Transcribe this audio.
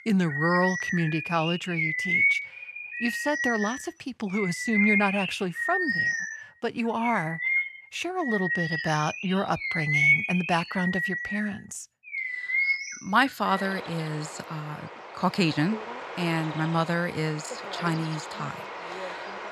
in the rural community college where you teach. You've said there are lots of people who assume you're not actually from there, but you are. Share a little bit about your upbringing and the background of your parents. My father is uh, Caucasian, and my mother is Chinese Thai.